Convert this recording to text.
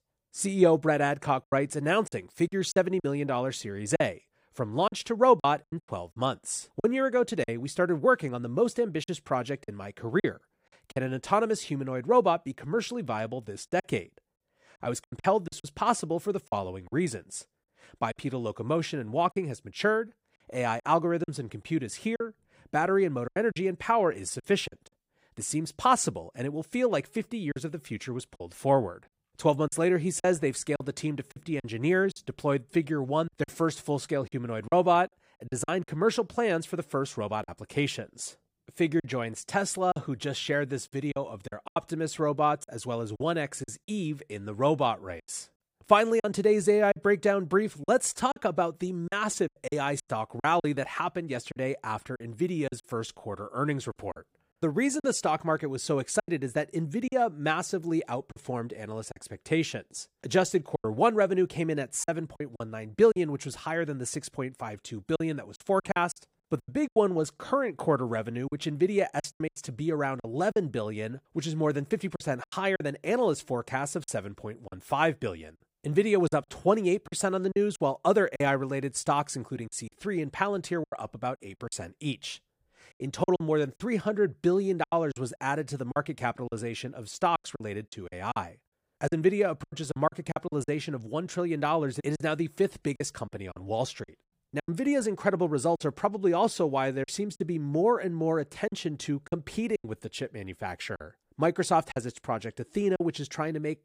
ceo brett adcock writes announcing figure's $70 million series a from launch to robot in 12 months one year ago today we started working on the most ambitious project in my career can an autonomous humanoid robot be commercially viable this decade i was compelled this was possible for the following reasons bipedal locomotion and walking has matured ai algorithms and compute is here battery and motor energy and power is sufficient this seems possible, and it will feel like 50 years of the future was pulled forward. 12 months later, he says they've scaled the team to 50 engineers, deployed Figure One, their first full scale humanoid robot, and designed commercial plans for the first robot applications. Figure joins Tesla, who just shared this video of their Optimus robots, as well as 1X's Eve in the robot race. Finally, on today's AI breakdown brief, let's talk about the massive AI stock rally that happened yesterday after NVIDIA's first quarter earnings report. The reason the stock market was so excited is that Nvidia massively outperformed analyst expectations. Adjusted quarter 1 revenue came in at 7.19 billion, which was higher than the 6.52 billion that was forecast, but the big one was current quarter revenue, which Nvidia estimates to be around 11 billion, which is more than 50% higher than analyst forecasts of 7.15 billion. Nvidia was up 28% on the news, while other AI related stocks including C3 and Palantir were up about 8% each. In total, more than $300 billion was added to the market capitalization of stocks related to AI. As NVIDIA approaches a market capitalization of $1 trillion, it is now the fifth biggest company on Wall Street. Now, NVIDIA's incredible results are probably also why there seems to be more and more attention to competing with the chip manufacturer. Microsoft has its project Athena, which is trying to make